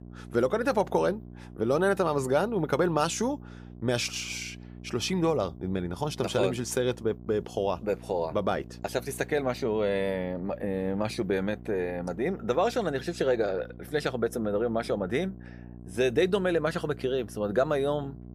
ולא קנית פופקורן ולא נהנת מהמזגן הוא מקבל משהו מהש... 30 דולר נדמה לי נכון שאתה משלם נכון. של סרט בבכורה בבית עכשיו תסתכל משהו משהו באמת מדהים דבר ראשון אני חושב שרגע לפני שאנחנו בעצם מדברים משהו מדהים זה די דומה למה שאנחנו מכירים זאת אומרת גם היום